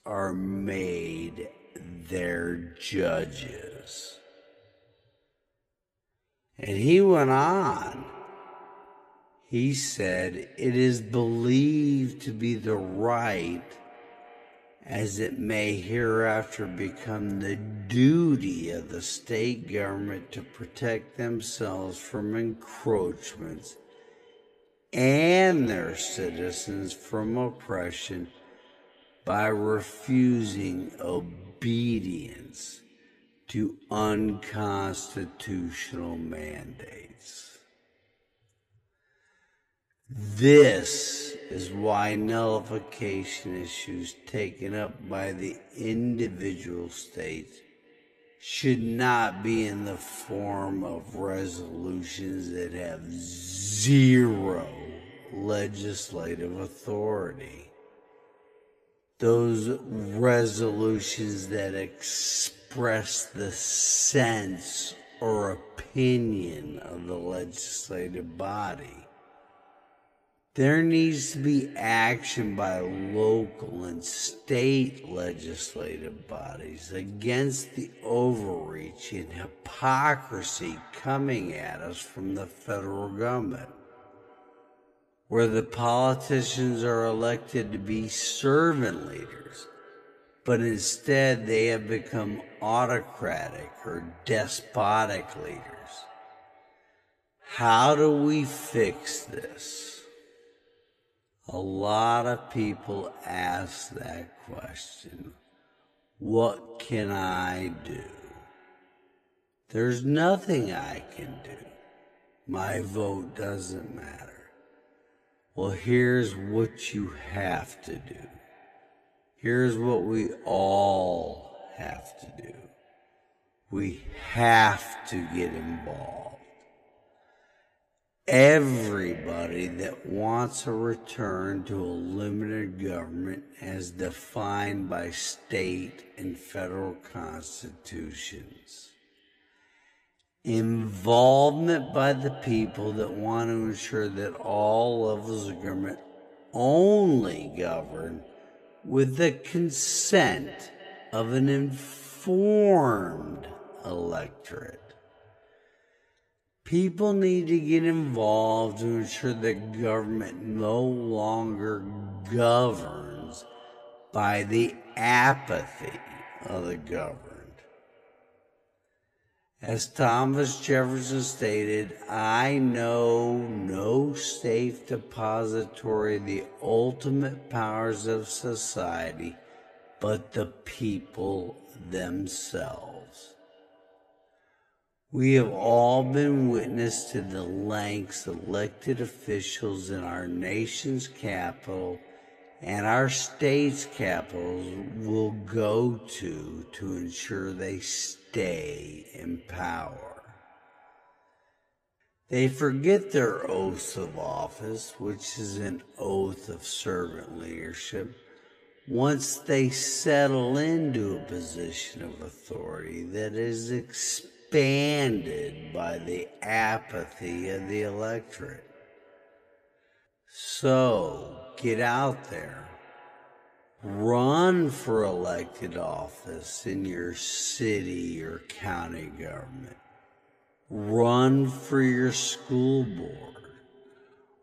are made their judges?" and he went on: "he said it is believed to be the right, as it may hereafter become the duty of the state government to protect themselves from encroachments. And their citizens from oppression by refusing obedience to unconstitutional mandates. This is why nullification issues taken up by the individual states should not be in the form of resolutions that have zero legislative authority. Those resolutions that express the sense or opinion of the legislative body. There needs to be action by local and state legislative bodies against the overreach and hypocrisy coming at us from the federal government. Where the politicians are elected to be servant leaders, but instead they have become autocratic or despotic leaders. How do we fix this? A lot of people ask that question. What can I do? There's nothing I can do. My vote doesn't matter. Well, here's what you have to do. Here's what we all have to do. We have to get involved. Everybody that wants a return to a limited government as defined by state and federal constitutions. Involvement by the people that want to ensure that all levels of government only govern with the consent of an informed electorate. People need to get involved to ensure that government no longer governs by the apathy of the governed. As Thomas Jefferson stated, I know no safe depository of the ultimate powers of society but the people themselves. We have all been witness to the lengths elected officials in our nation's capital and our state's capitals will go to to ensure they stay in power. They forget their oaths of office, which is an oath of servant leadership, once they settle into a position of authority that is expanded by the apathy of the electorate. So, get out there. Run for elected office in your city or county government. Run for your school board.